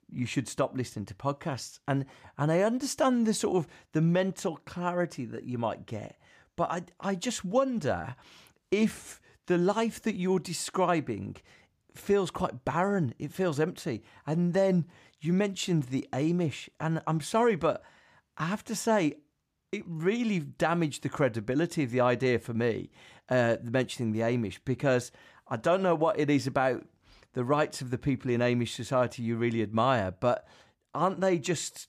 you should stop listening to podcasts. And and I understand the sort of the mental clarity that you might get, but I I just wonder if the life that you're describing feels quite barren it feels empty and then you mentioned the amish and i'm sorry but i have to say it really damaged the credibility of the idea for me uh mentioning the amish because i don't know what it is about the rights of the people in amish society you really admire but aren't they just a,